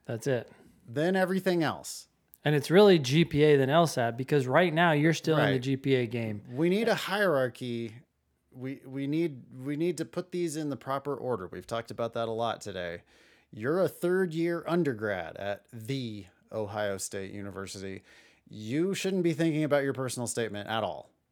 That's it. Then everything else. And it's really GPA than LSAT because right now you're still right. in the GPA game. We need a hierarchy. We we need we need to put these in the proper order. We've talked about that a lot today. You're a third-year undergrad at the Ohio State University. You shouldn't be thinking about your personal statement at all.